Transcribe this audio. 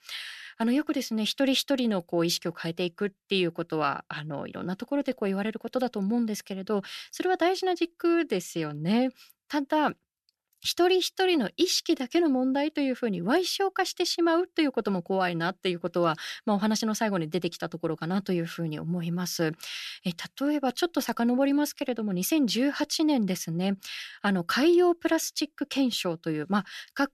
。あの、よくですね、一人一人のこう意識を変えていくっていうことは、あの、いろんなところでこう言われることだと思うんですけれど、それは大事な軸ですよね。ただ、一人一人の意識だけの問題というふうに歪症化してしまうということも怖いなっていうことは、まあお話の最後に出てきたところかなというふうに思いますえ。例えばちょっと遡りますけれども、2018年ですね、あの海洋プラスチック検証という、まあ各